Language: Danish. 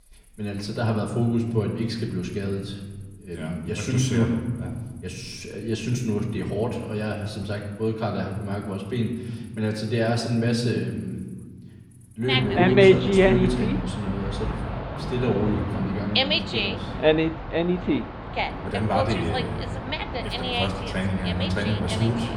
men altså der har været fokus på at vi ikke skal blive skadet. Ja, jeg, synes nu, det. Ja. Jeg, jeg synes nu det er hårdt og jeg har som sagt, både Karl og jeg har kunnet mærke vores ben men altså det er sådan en masse øh, løb med øvelser lidt styrketræning og sådan noget og så er det stille og roligt at komme i gang med noget spil også ja. hvordan var det efter den første træning her når træningen var slut